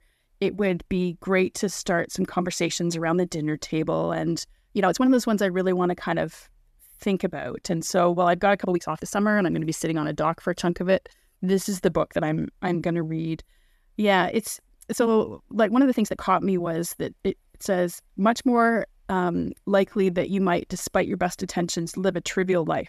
it would be great to start some conversations around the dinner table. And you know, it's one of those ones I really want to kind of think about. And so, while I've got a couple of weeks off this summer, and I'm going to be sitting on a dock for a chunk of it, this is the book that I'm I'm going to read. Yeah, it's so like one of the things that caught me was that it says much more. Um, likely that you might despite your best attentions live a trivial